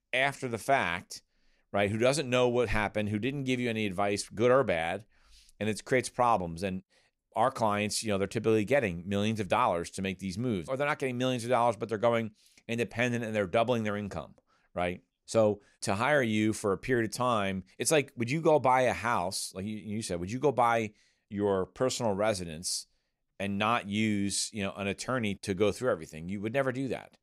after the fact. Right, who doesn't know what happened, who didn't give you any advice, good or bad, and it creates problems. And our clients, you know, they're typically getting millions of dollars to make these moves, or they're not getting millions of dollars, but they're going independent and they're doubling their income, right? So to hire you for a period of time, it's like, would you go buy a house? Like you you said, would you go buy your personal residence and not use, you know, an attorney to go through everything? You would never do that.